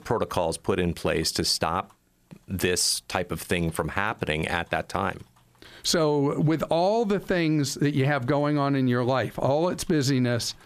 protocols put in place to stop this type of thing from happening at that time. So, with all the things that you have going on in your life, all its busyness,